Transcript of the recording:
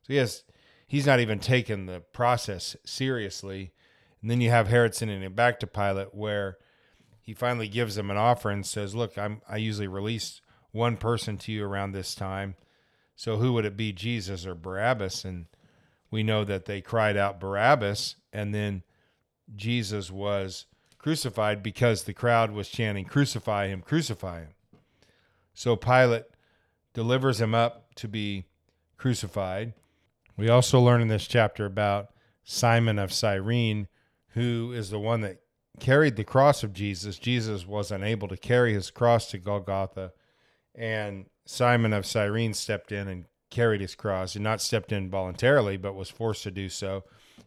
so yes, he he's not even taking the process seriously. And then you have Herod sending him back to Pilate, where he finally gives him an offer and says, "Look, I'm, I usually release one person to you around this time, so who would it be? Jesus or Barabbas?" And we know that they cried out, "Barabbas!" And then Jesus was crucified because the crowd was chanting, "Crucify him! Crucify him!" So Pilate Delivers him up to be crucified. We also learn in this chapter about Simon of Cyrene, who is the one that carried the cross of Jesus. Jesus was unable to carry his cross to Golgotha, and Simon of Cyrene stepped in and carried his cross, and not stepped in voluntarily, but was forced to do so.